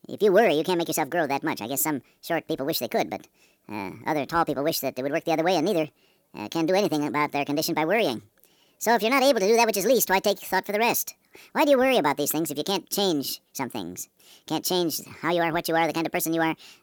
if you worry, you can't make yourself grow that much. I guess some short people wish they could, but uh, other tall people wish that it would work the other way, and neither uh, can do anything about their condition by worrying. So if you're not able to do that which is least, why take thought for the rest? Why do you worry about these things if you can't change some things? Can't change how you are, what you are, the kind of person you are,